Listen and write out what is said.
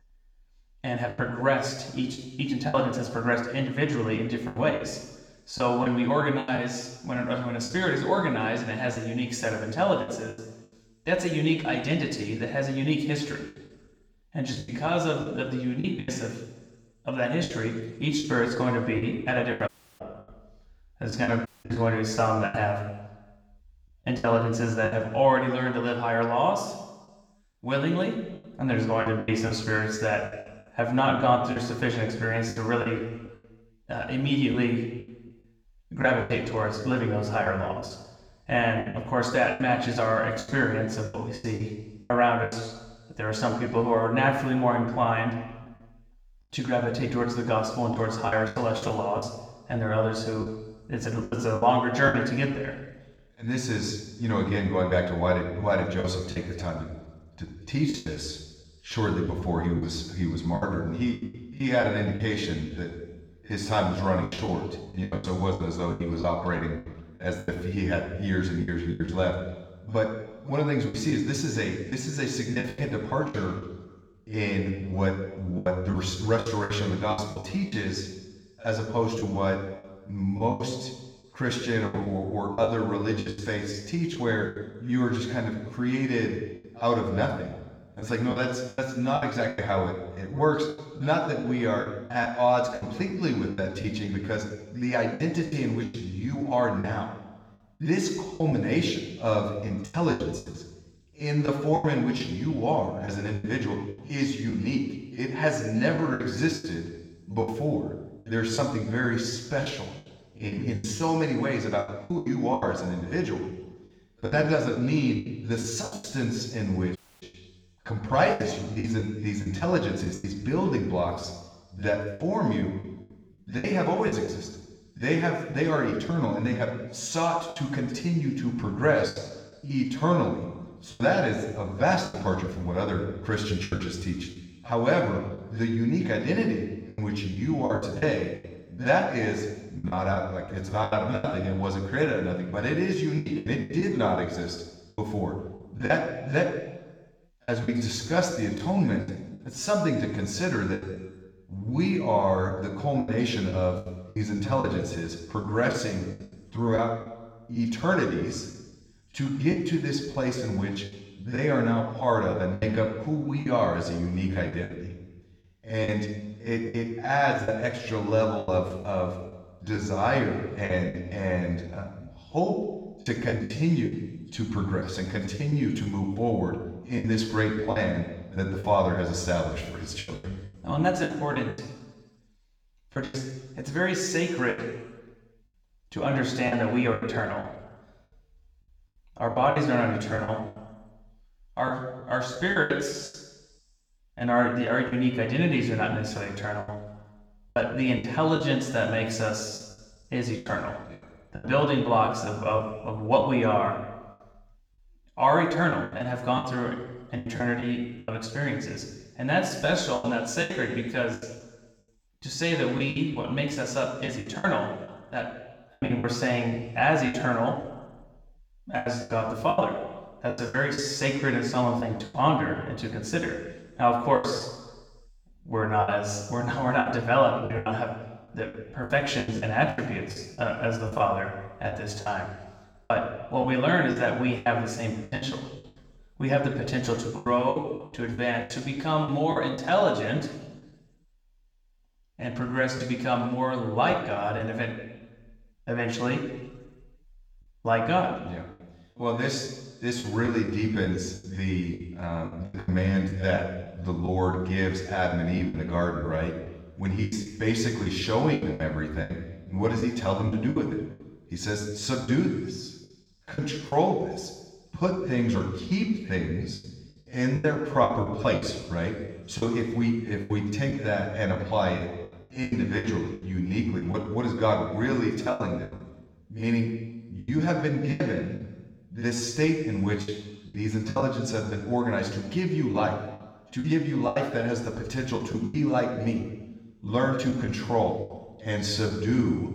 and have progressed each each intelligence has progressed individually in different ways so when we organize when, it, when a spirit is organized and it has a unique set of intelligences that's a unique identity that has a unique history and just because of, of the uniqueness of of that history each spirit's going to be at a different there's going to be, there's going to be some that have intelligences that have already learned to live higher laws willingly and there's going to be some spirits that have not gone through sufficient experience to really uh, immediately gravitate towards living those higher laws and of course that matches our experience of what we see around us that there are some people who are naturally more inclined to gravitate towards the gospel and towards higher celestial laws and there are others who it's a, it's a longer journey to get there and this is you know again going back to why did why did joseph take the time to to teach this shortly before he was he was martyred and he, he had an indication that his time was running short. you know so it wasn't as though he was operating as if he had years and years and years left. But one of the things we see is this is a this is a significant departure in what what the res- restoration of the gospel teaches as opposed to what most Christian or, or, or other religious faiths teach where you are just kind of created, out of nothing. And it's like no that's that's not exactly how it it works, not that we are at odds completely with that teaching because the identity in which you are now, this culmination of intelligences in the form in which you are as an individual is unique. It has never existed before. There's something very special in in so many ways about who you are as an individual. But that doesn't mean the substance in which comprises you, these, in, these intelligences, these building blocks that form you, they have always existed. They have They are eternal and they have sought to continue to progress eternally. So that is a vast departure from what other Christian churches teach. However, the unique identity in which you are today, that is. Not out like, like it's, it's not, not out of nothing. nothing it wasn't created out of nothing but it is unique and it did not exist before that that as we discuss the atonement, that's something to consider that we are the culmination of these intelligences progressing throughout eternities to get to this place in which they are now part of and make up who we are as a unique identity and it it adds the extra level of of desire and and um, hope to continue to progress and continue to move forward in this great plan that the father has established for his children oh, and that's important for just it's very sacred to understand that we are eternal our bodies are not eternal our our spirits and our the our unique identities are not necessarily eternal but the intelligence that makes us is eternal. Yeah. The building blocks of, of, of what we are are eternal and have gone through an eternity of experiences. And that's special and that's sacred because to say that we, what makes us up, is eternal, that, I mean, we're saying as eternal as God the Father. That's a very sacred and solemn thing to ponder and to consider. Now, of course, we're not as we're not we're not developed. We do not have the perfections and attributes uh, as the Father at this time. But what we learn is that we have the same potential. Yeah. We have the potential to grow, to advance, to become more intelligent, and progress to become more like God, and event, eventually, like God. Yeah. Well, this this really deepens the um, the command that the Lord gives Adam and Eve in the garden, right? When he's basically showing them everything, and what does he tell them to do with it? He says, subdue this, control this, put things or keep things in their proper place, right? So if we if we take that and apply it individually, uniquely, what what is God really telling them? Meaning you have been given this state in which these intelligence have been organized to give you life to give you life that has the potential to be like me learn to control and subdue